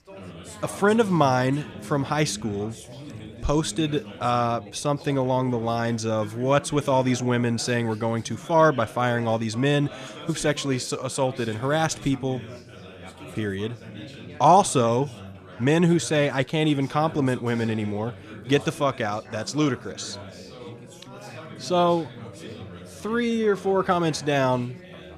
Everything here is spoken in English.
a friend of mine from high school posted uh something along the lines of what's with all these women saying we're going too far by firing all these men who've sexually so- assaulted and harassed people. Period. Also, men who say I can't even compliment women anymore, get the fuck out. That's ludicrous. So, three or four comments down,